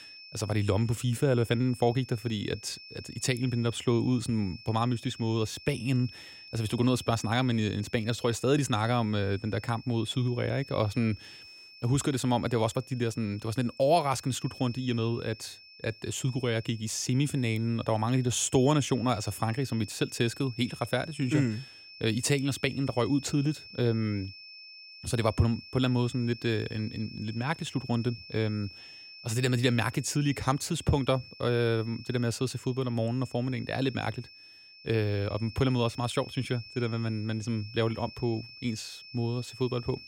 Altså, var de i lommen på FIFA, eller hvad fanden foregik der? Fordi at, at Italien blev slået ud på meget mystisk måde, og Spanien... Altså, hvis du går ned og bare snakker om en, en spanier, så tror jeg at de stadig, at de snakker om øh, den der kamp mod Sydkorea, ikke? Og sådan, Jeg husker det som om, at det var, også var, de der, sådan, det var sådan en overraskende slutrunde i og med, at at Sydkorea gik i semifinalen, og der var mange af de der store nationer, altså Frankrig, som vi selv tæskede, helt retfærdigt, synes mm. jeg. Italien og Spanien, der røg ud tidligt. Um, så det var på, på sådan noget, sådan lidt, uh, en eller anden måde sådan en lidt mærkelig slutrunde. Um, og så det der med de der mærkelige tidlige kamptidspunkter, uh, det der med at sidde og se fodbold om morgenen og formiddagen, det er lidt mærkeligt. Uh, og på en eller anden måde også meget sjovt, synes jeg. Det der med, at man, man ligesom laver lidt om på ens måde at se fodbold på.